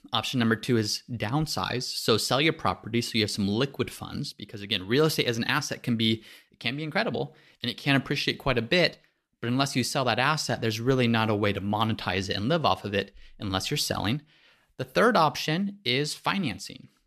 Option number 2 is downsize, so sell your property so you have some liquid funds because again real estate as an asset can be it can be incredible and it can appreciate quite a bit but unless you sell that asset there's really not a way to monetize it and live off of it unless you're selling the third option is financing